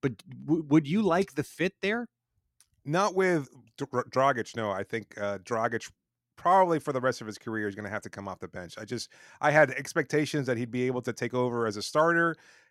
but w- would you like the fit there? Not with D- R- Dragic. No, I think uh, Dragic probably for the rest of his career is going to have to come off the bench. I just I had expectations that he'd be able to take over as a starter.